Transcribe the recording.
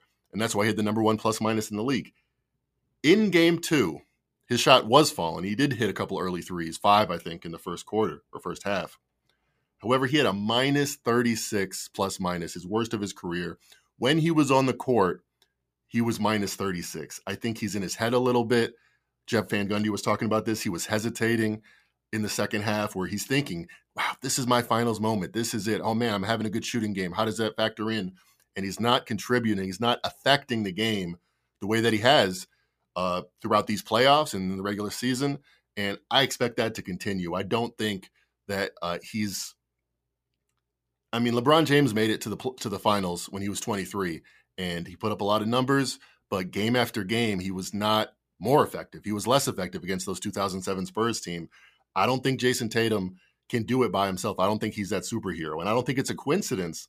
And that's why he had the number one plus minus in the league in game two. His shot was falling. He did hit a couple early threes, five, I think, in the first quarter or first half. However, he had a minus 36 plus minus, his worst of his career. When he was on the court, he was minus 36. I think he's in his head a little bit. Jeff Van Gundy was talking about this. He was hesitating in the second half where he's thinking, wow, this is my finals moment. This is it. Oh man, I'm having a good shooting game. How does that factor in? And he's not contributing, he's not affecting the game the way that he has. Uh, throughout these playoffs and in the regular season, and I expect that to continue. I don't think that uh, he's—I mean, LeBron James made it to the pl- to the finals when he was 23, and he put up a lot of numbers, but game after game, he was not more effective. He was less effective against those 2007 Spurs team. I don't think Jason Tatum can do it by himself. I don't think he's that superhero, and I don't think it's a coincidence